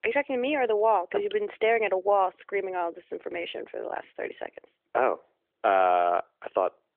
are you talking to me or the wall? Because you've been staring at a wall, screaming all this information for the last thirty seconds. Oh, uh, I thought